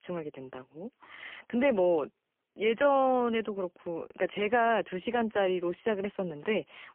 된다고. 근데 뭐 예전에도 그렇고, 그러니까 제가 2시간짜리로 시작을 했었는데,